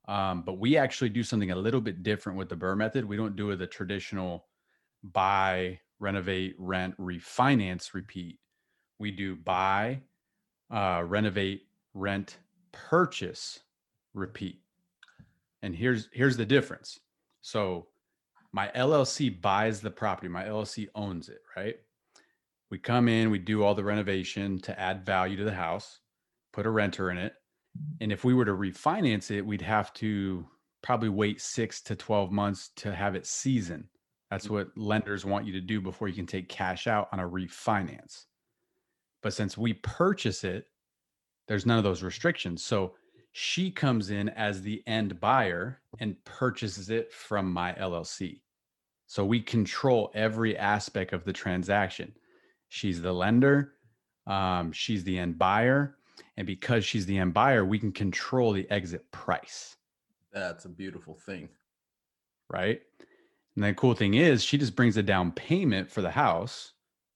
um, but we actually do something a little bit different with the Burr method. We don't do the traditional buy, renovate, rent, refinance, repeat. We do buy, uh, renovate, rent, purchase, repeat. And here's here's the difference. So my LLC buys the property. My LLC owns it, right? We come in, we do all the renovation to add value to the house, put a renter in it. And if we were to refinance it, we'd have to probably wait six to 12 months to have it seasoned. That's what lenders want you to do before you can take cash out on a refinance. But since we purchase it, there's none of those restrictions. So she comes in as the end buyer and purchases it from my LLC. So we control every aspect of the transaction. She's the lender, um, she's the end buyer. And because she's the end buyer, we can control the exit price. That's a beautiful thing, right? And the cool thing is, she just brings a down payment for the house,